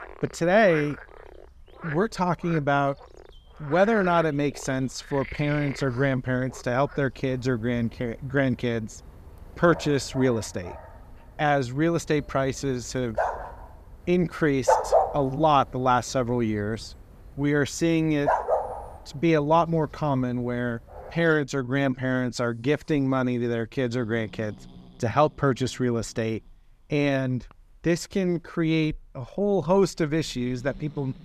but today, we're talking about whether or not it makes sense for parents or grandparents to help their kids or grandca- grandkids purchase real estate as real estate prices have increased a lot the last several years we are seeing it be a lot more common where parents or grandparents are gifting money to their kids or grandkids to help purchase real estate and this can create a whole host of issues that people